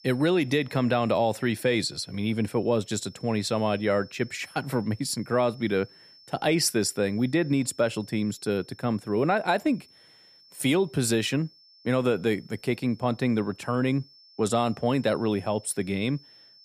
it really did come down to all three phases. I mean, even if it was just a twenty some odd yard chip shot for Mason Crosby to to ice this thing, we did need special teams to to come through, and I, I think. Field position, you know, the the the kicking, punting, the returning was on point. That really helps the game.